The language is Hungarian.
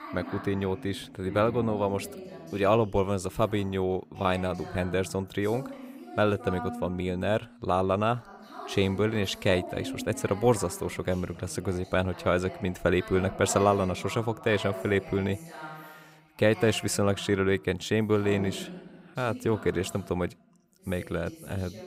meg coutinho is. Tehát belegondolva most, ugye alapból van ez a Fabinho, Wijnaldum, Henderson triónk, mellette még ott van Milner, Lallana, Chamberlain és Keita is. Most egyszerűen borzasztó sok emberünk lesz a középen, hogyha ezek mind felépülnek. Persze Lallana sose fog teljesen felépülni. Keita is viszonylag sérülékeny, Chamberlain is. Hát jó kérdés, nem tudom, hogy melyik lehet, eh,